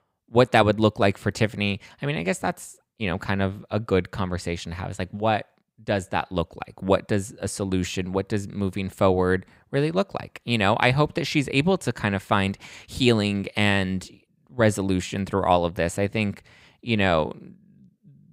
what that would look like for Tiffany. I mean, I guess that's, you know, kind of a good conversation to have. is like, what does that look like? What does a solution, what does moving forward really look like? You know? I hope that she's able to kind of find healing and resolution through all of this. I think, you know,